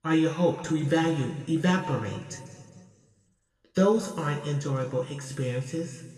or your hope to evaluate evaporate. Those aren't enjoyable experiences,